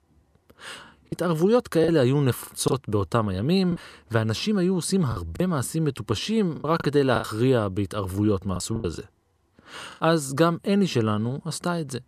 התערבויות כאלה היו נפוצות באותם הימים, ואנשים היו עושים הרבה מעשים מטופשים רק כדי להכריע בהתערבויות מהסוג הזה. אז גם אני שלנו עשתה את זה.